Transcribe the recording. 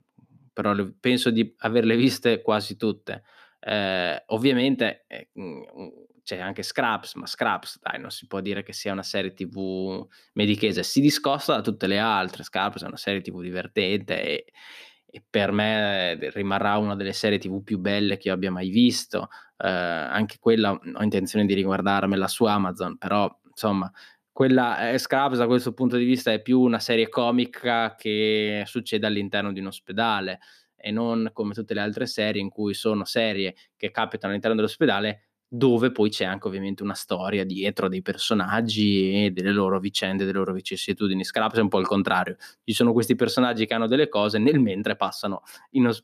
però penso di averle viste quasi tutte. Eh, ovviamente eh, c'è anche Scraps, ma Scraps dai, non si può dire che sia una serie TV medichese, si discosta da tutte le altre. Scraps è una serie TV divertente e, e per me rimarrà una delle serie TV più belle che io abbia mai visto. Eh, anche quella ho intenzione di riguardarmela su Amazon, però insomma... Quella, eh, Scraps da questo punto di vista è più una serie comica che succede all'interno di un ospedale e non come tutte le altre serie in cui sono serie che capitano all'interno dell'ospedale dove poi c'è anche ovviamente una storia dietro dei personaggi e delle loro vicende delle loro vicissitudini, Scraps è un po' il contrario ci sono questi personaggi che hanno delle cose nel mentre passano in